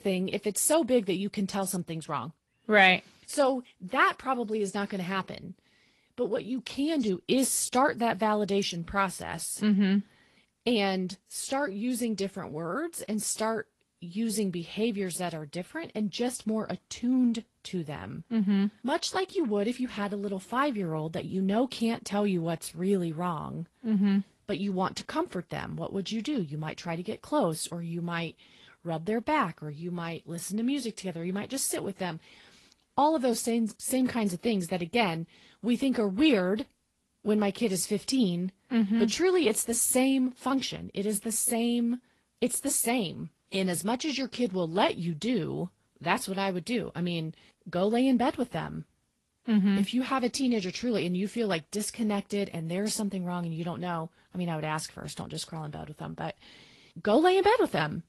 thing. If it's so big that you can tell something's wrong, right? So that probably is not going to happen. But what you can do is start that validation process mm-hmm. and start using different words and start using behaviors that are different and just more attuned to them. Mm-hmm. Much like you would if you had a little five-year-old that you know can't tell you what's really wrong, mm-hmm. but you want to comfort them, what would you do? You might try to get close or you might rub their back or you might listen to music together. Or you might just sit with them. All of those same same kinds of things that again we think are weird when my kid is 15, mm-hmm. but truly it's the same function. It is the same, it's the same and as much as your kid will let you do that's what i would do i mean go lay in bed with them mm-hmm. if you have a teenager truly and you feel like disconnected and there's something wrong and you don't know i mean i would ask first don't just crawl in bed with them but go lay in bed with them